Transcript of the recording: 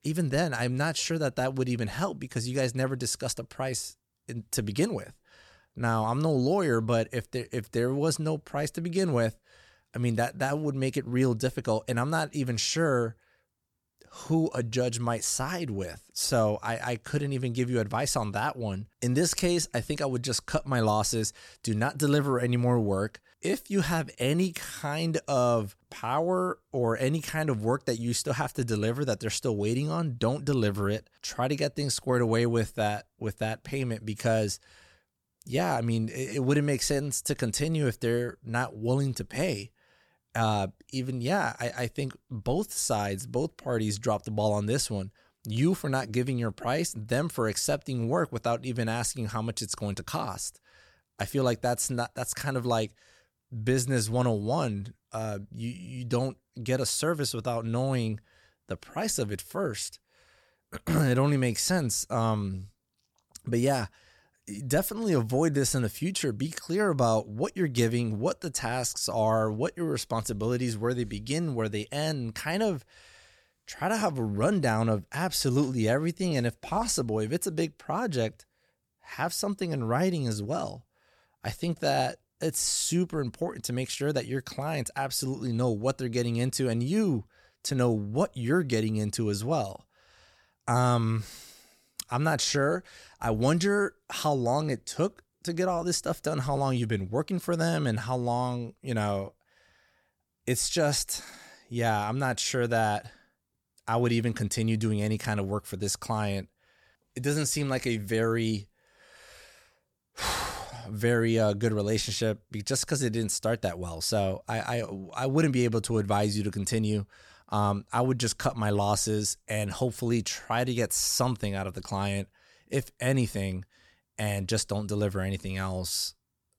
even then i'm not sure that that would even help because you guys never discussed a price in, to begin with now i'm no lawyer but if there if there was no price to begin with i mean that, that would make it real difficult and i'm not even sure who a judge might side with so I, I couldn't even give you advice on that one in this case i think i would just cut my losses do not deliver any more work if you have any kind of power or any kind of work that you still have to deliver that they're still waiting on don't deliver it try to get things squared away with that with that payment because yeah i mean it, it wouldn't make sense to continue if they're not willing to pay uh, even yeah, I, I think both sides, both parties dropped the ball on this one. you for not giving your price, them for accepting work without even asking how much it's going to cost. I feel like that's not that's kind of like business 101. Uh, you, you don't get a service without knowing the price of it first. it only makes sense. Um, but yeah definitely avoid this in the future be clear about what you're giving what the tasks are what your responsibilities where they begin where they end kind of try to have a rundown of absolutely everything and if possible if it's a big project have something in writing as well i think that it's super important to make sure that your clients absolutely know what they're getting into and you to know what you're getting into as well um i'm not sure i wonder how long it took to get all this stuff done how long you've been working for them and how long you know it's just yeah i'm not sure that i would even continue doing any kind of work for this client it doesn't seem like a very very uh, good relationship just because it didn't start that well so I, I i wouldn't be able to advise you to continue um, I would just cut my losses and hopefully try to get something out of the client if anything and just don't deliver anything else.